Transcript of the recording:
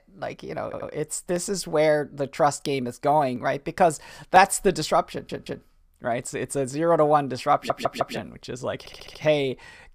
Like, you know, it's this is where the trust game is going. Right. Because that's the disruption. Right it's, it's a 0 to 1 disruption yeah. which is like hey